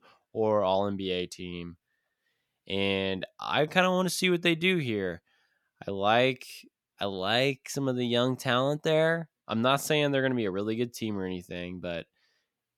or All NBA team, and I kind of want to see what they do here. I like I like some of the young talent there. I'm not saying they're going to be a really good team or anything, but